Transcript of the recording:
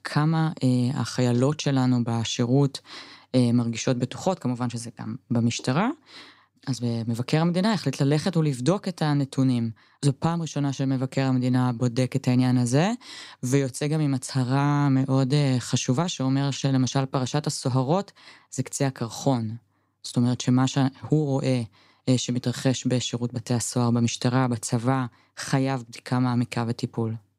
כמה החיילות שלנו בשירות מרגישות בטוחות, כמובן שזה גם במשטרה, אז מבקר המדינה החליט ללכת ולבדוק את הנתונים. זו פעם ראשונה שמבקר המדינה בודק את העניין הזה, ויוצא גם עם הצהרה מאוד חשובה, שאומר שלמשל פרשת הסוהרות זה קצה הקרחון. זאת אומרת שמה שהוא רואה שמתרחש בשירות בתי הסוהר, במשטרה, בצבא, חייב בדיקה מעמיקה וטיפול.